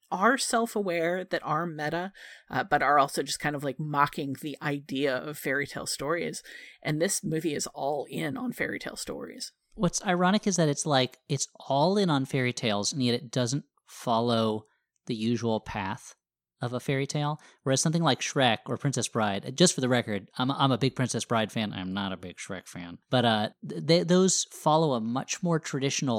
are self aware, that are meta, uh, but are also just kind of like mocking the idea of fairy tale stories. And this movie is all in on fairy tale stories. What's ironic is that it's like it's all in on fairy tales, and yet it doesn't follow the usual path of a fairy tale. Whereas something like Shrek or Princess Bride, just for the record, I'm a, I'm a big Princess Bride fan. I'm not a big Shrek fan, but uh, they, those follow a much more